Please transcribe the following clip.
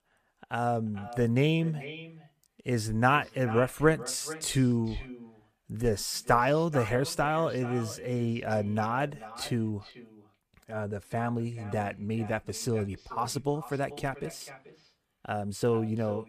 the name is not a reference to... The style, the hairstyle, it is a, a nod to uh, the family that made that facility possible for that campus. Um, so, you know,